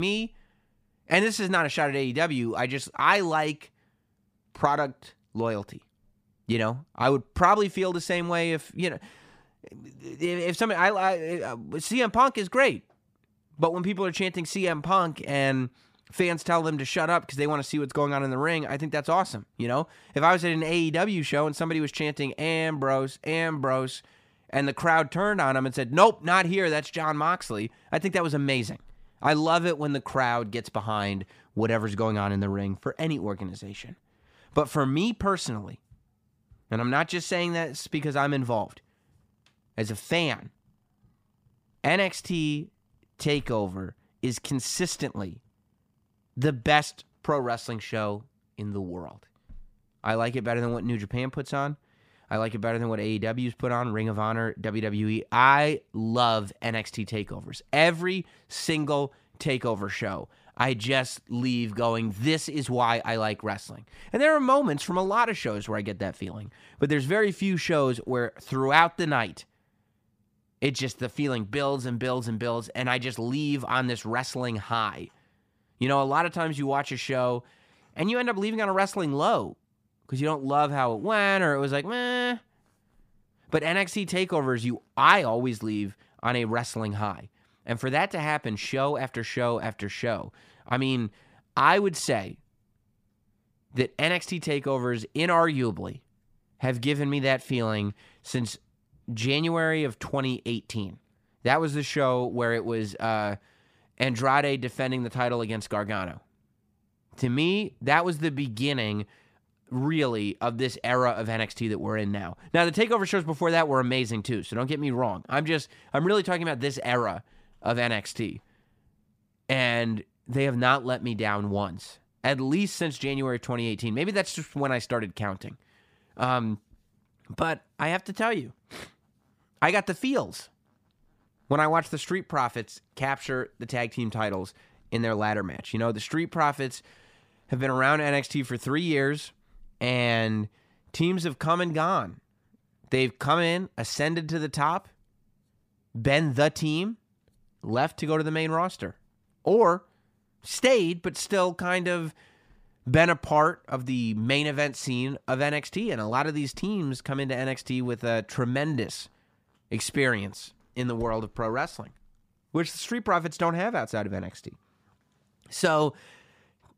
and this is not a shot at AEW. I just I like product loyalty. You know, I would probably feel the same way if you know if somebody. I, I CM Punk is great, but when people are chanting CM Punk and. Fans tell them to shut up because they want to see what's going on in the ring. I think that's awesome, you know. If I was at an AEW show and somebody was chanting Ambrose, Ambrose and the crowd turned on him and said, "Nope, not here. That's John Moxley." I think that was amazing. I love it when the crowd gets behind whatever's going on in the ring for any organization. But for me personally, and I'm not just saying that because I'm involved as a fan, NXT Takeover is consistently the best pro wrestling show in the world. I like it better than what New Japan puts on. I like it better than what AEW's put on, Ring of Honor, WWE. I love NXT takeovers. Every single takeover show, I just leave going, This is why I like wrestling. And there are moments from a lot of shows where I get that feeling, but there's very few shows where throughout the night, it's just the feeling builds and builds and builds, and I just leave on this wrestling high. You know, a lot of times you watch a show, and you end up leaving on a wrestling low because you don't love how it went, or it was like meh. But NXT takeovers, you, I always leave on a wrestling high, and for that to happen, show after show after show. I mean, I would say that NXT takeovers inarguably have given me that feeling since January of 2018. That was the show where it was. Uh, andrade defending the title against gargano to me that was the beginning really of this era of nxt that we're in now now the takeover shows before that were amazing too so don't get me wrong i'm just i'm really talking about this era of nxt and they have not let me down once at least since january 2018 maybe that's just when i started counting um, but i have to tell you i got the feels when I watch the Street Profits capture the tag team titles in their ladder match, you know, the Street Profits have been around NXT for three years and teams have come and gone. They've come in, ascended to the top, been the team, left to go to the main roster or stayed, but still kind of been a part of the main event scene of NXT. And a lot of these teams come into NXT with a tremendous experience. In the world of pro wrestling, which the Street Profits don't have outside of NXT. So,